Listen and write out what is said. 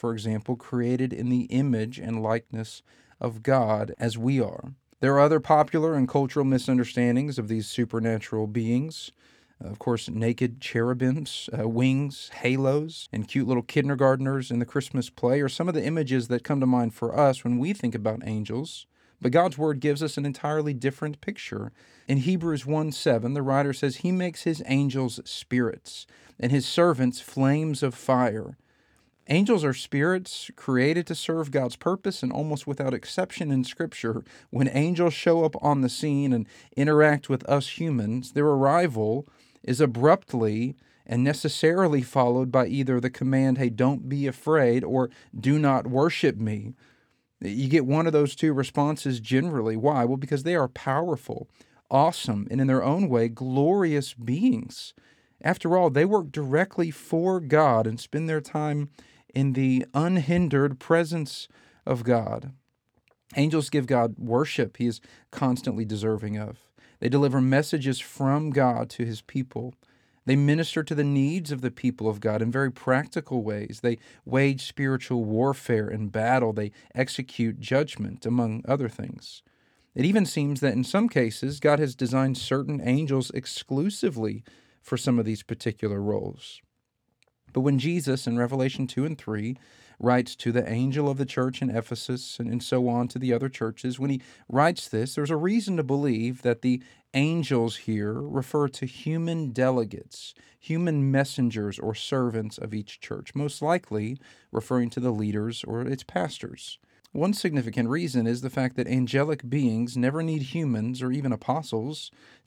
example, created in the image and likeness of God as we are. There are other popular and cultural misunderstandings of these supernatural beings. Of course, naked cherubims, uh, wings, halos, and cute little kindergartners in the Christmas play are some of the images that come to mind for us when we think about angels. But God's word gives us an entirely different picture. In Hebrews 1:7, the writer says he makes his angels spirits and his servants flames of fire. Angels are spirits created to serve God's purpose and almost without exception in scripture when angels show up on the scene and interact with us humans, their arrival is abruptly and necessarily followed by either the command, "Hey, don't be afraid," or "Do not worship me." you get one of those two responses generally why well because they are powerful awesome and in their own way glorious beings after all they work directly for god and spend their time in the unhindered presence of god angels give god worship he is constantly deserving of they deliver messages from god to his people they minister to the needs of the people of God in very practical ways. They wage spiritual warfare and battle. They execute judgment, among other things. It even seems that in some cases, God has designed certain angels exclusively for some of these particular roles. But when Jesus in Revelation 2 and 3 writes to the angel of the church in Ephesus and so on to the other churches, when he writes this, there's a reason to believe that the angels here refer to human delegates, human messengers or servants of each church, most likely referring to the leaders or its pastors. One significant reason is the fact that angelic beings never need humans or even apostles